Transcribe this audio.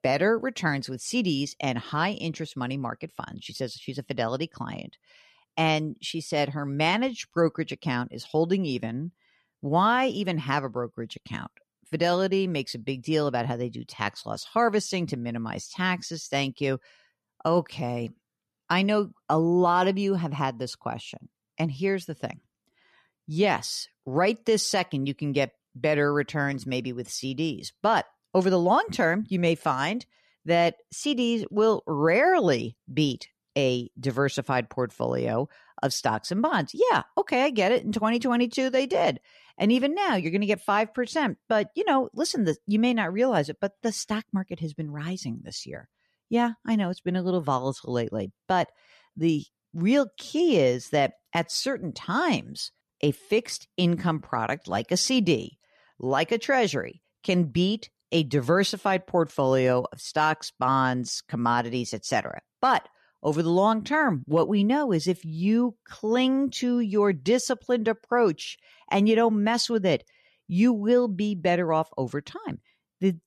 better returns with CDs and high interest money market funds. She says she's a Fidelity client and she said her managed brokerage account is holding even. Why even have a brokerage account? Fidelity makes a big deal about how they do tax loss harvesting to minimize taxes. Thank you. Okay. I know a lot of you have had this question and here's the thing. Yes, right this second you can get better returns maybe with CDs, but over the long term, you may find that CDs will rarely beat a diversified portfolio of stocks and bonds. Yeah, okay, I get it. In 2022, they did. And even now, you're going to get 5%. But, you know, listen, the, you may not realize it, but the stock market has been rising this year. Yeah, I know it's been a little volatile lately. But the real key is that at certain times, a fixed income product like a CD, like a treasury, can beat a diversified portfolio of stocks, bonds, commodities, etc. But over the long term, what we know is if you cling to your disciplined approach and you don't mess with it, you will be better off over time. The